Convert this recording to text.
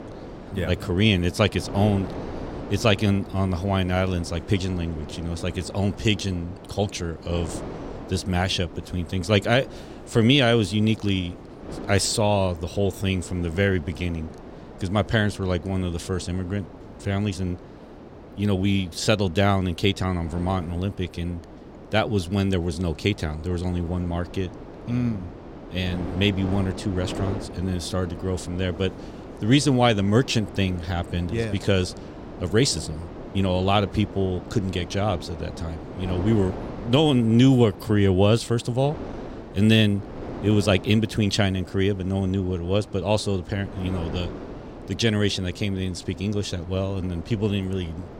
yeah. like Korean. It's like its own, it's like in, on the Hawaiian Islands, like pigeon language, you know, it's like its own pigeon culture of this mashup between things. Like, I, for me, I was uniquely. I saw the whole thing from the very beginning because my parents were like one of the first immigrant families. And, you know, we settled down in K Town on Vermont and Olympic. And that was when there was no K Town. There was only one market mm. and, and maybe one or two restaurants. And then it started to grow from there. But the reason why the merchant thing happened is yeah. because of racism. You know, a lot of people couldn't get jobs at that time. You know, we were, no one knew what Korea was, first of all. And then, it was like in between China and Korea, but no one knew what it was. But also, the parent, you know, the the generation that came, they didn't speak English that well, and then people didn't really